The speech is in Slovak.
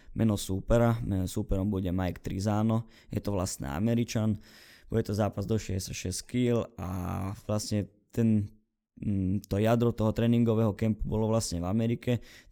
meno súpera. Meno superom bude Mike Trizano, je to vlastne Američan. Bude to zápas do 66 kg a vlastne ten, to jadro toho tréningového kempu bolo vlastne v Amerike.